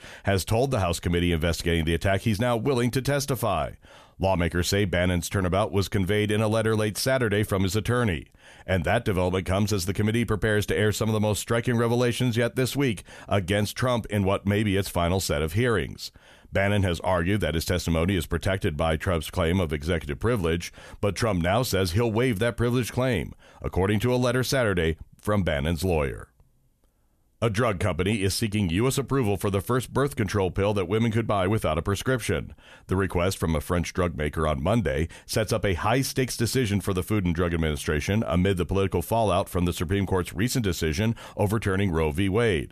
has told the House committee investigating the attack he's now willing to testify. Lawmakers say Bannon's turnabout was conveyed in a letter late Saturday from his attorney. And that development comes as the committee prepares to air some of the most striking revelations yet this week against Trump in what may be its final set of hearings. Bannon has argued that his testimony is protected by Trump's claim of executive privilege, but Trump now says he'll waive that privilege claim, according to a letter Saturday from Bannon's lawyer. A drug company is seeking U.S. approval for the first birth control pill that women could buy without a prescription. The request from a French drug maker on Monday sets up a high stakes decision for the Food and Drug Administration amid the political fallout from the Supreme Court's recent decision overturning Roe v.